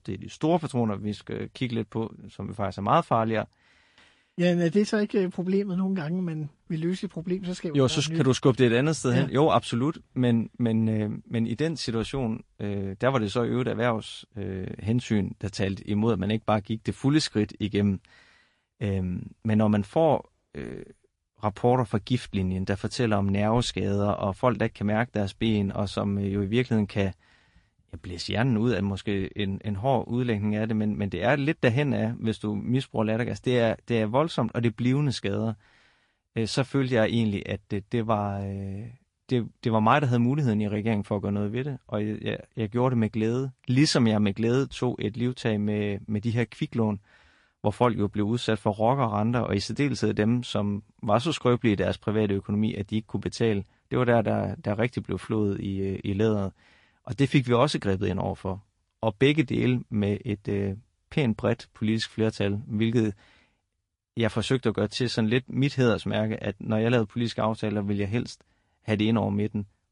det er de store patroner, vi skal kigge lidt på, som faktisk er meget farligere. Ja, nej, det er så ikke problemet nogle gange, men vi løser et problem, så skal jo, vi. Jo, så kan ny... du skubbe det et andet sted ja. hen? Jo, absolut. Men, men, men i den situation, der var det så i øvrigt erhvervshensyn, der talte imod, at man ikke bare gik det fulde skridt igennem. Men når man får rapporter fra giftlinjen, der fortæller om nerveskader og folk, der ikke kan mærke deres ben, og som jo i virkeligheden kan blæse hjernen ud af, måske en, en hård udlægning af det, men, men det er lidt derhen af, hvis du misbruger lattergas. Det er, det er voldsomt, og det er blivende skader. Så følte jeg egentlig, at det, det, var, det, det var mig, der havde muligheden i regeringen for at gøre noget ved det, og jeg, jeg gjorde det med glæde. Ligesom jeg med glæde tog et livtag med, med de her kviklån, hvor folk jo blev udsat for rock og renter, og i særdeleshed dem, som var så skrøbelige i deres private økonomi, at de ikke kunne betale. Det var der, der, der rigtig blev flået i, i læderet. Og det fik vi også grebet ind over for. Og begge dele med et øh, pænt bredt politisk flertal, hvilket jeg forsøgte at gøre til sådan lidt mit hædersmærke, at når jeg lavede politiske aftaler, ville jeg helst have det ind over midten.